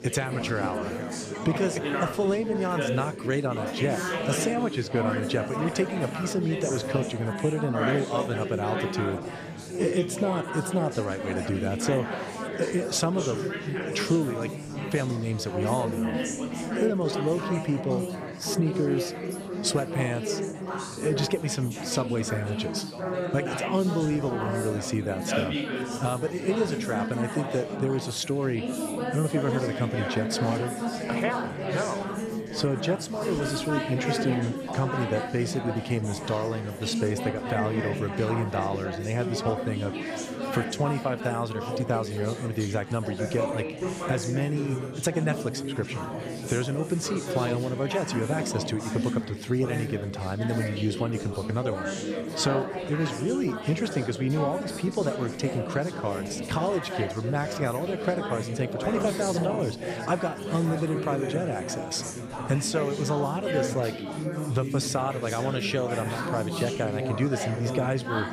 it's amateur hour because a filet mignon's not great on a jet. A sandwich is good on a jet, but you're taking a piece of meat that was cooked, you're going to put it in a little oven up at altitude. It's not it's not the right way to do that. So it, some of the truly like family names that we all know, they're the most low-key people, sneakers, sweatpants, just get me some subway sandwiches. Like it's unbelievable when you really see that stuff. Uh, but it, it is a trap and I think that there is a story I don't know if you've ever heard of the company Jet Smarter. I haven't, no. So Jet Smarter was this really interesting company that basically became this darling of the space that got valued over a billion dollars. And they had this whole thing of for 25,000 or 50,000, I don't remember the exact number, you get like as many, it's like a Netflix subscription. If there's an open seat flying on one of our jets, you have access to it. You could book up to three at any given time. And then when you use one, you can book another one. So it was really interesting because we knew all these people that were taking credit cards, college kids were maxing out all their credit cards and saying for $25,000, I've got unlimited private jet access. And so it was a lot of this like the facade of like I want to show that I'm that private jet guy and I can do this and these guys were